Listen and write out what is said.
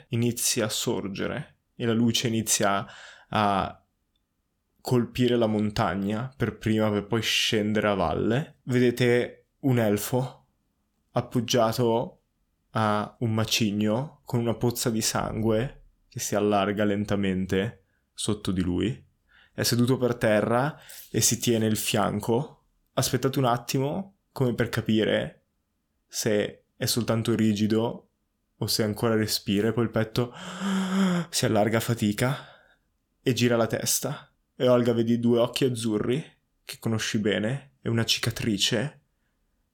inizia a sorgere e la luce inizia a colpire la montagna per prima per poi scendere a valle vedete un elfo appoggiato a un macigno con una pozza di sangue che si allarga lentamente sotto di lui è seduto per terra e si tiene il fianco aspettate un attimo come per capire se è soltanto rigido o, se ancora respira, e poi il petto si allarga a fatica e gira la testa. E Olga vedi due occhi azzurri che conosci bene e una cicatrice